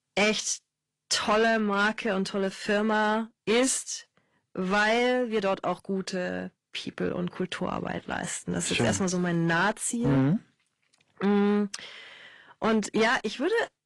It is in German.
echt tolle Marke und tolle Firma ist, weil wir dort auch gute People- und Kulturarbeit leisten. Das ist jetzt erstmal so mein Nahziel. Mhm. Und ja, ich würde